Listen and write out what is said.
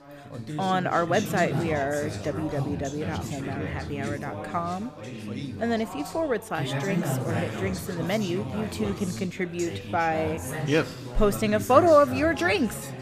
On our website, we are www.homeboundhappyhour.com. And then, if you forward slash drinks or hit drinks in the menu, you too can contribute by yes posting a photo of your drinks.